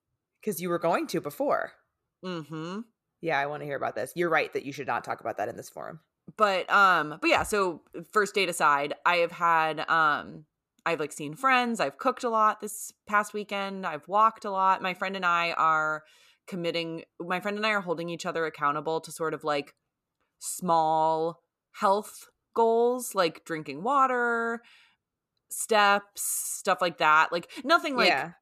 Cuz you were going to before. mm mm-hmm. Mhm. Yeah, I want to hear about this. You're right that you should not talk about that in this forum. But, um, but yeah, so first date aside, I have had, um, I've like seen friends. I've cooked a lot this past weekend. I've walked a lot. My friend and I are committing, my friend and I are holding each other accountable to sort of like small health goals, like drinking water, steps, stuff like that. Like nothing like yeah.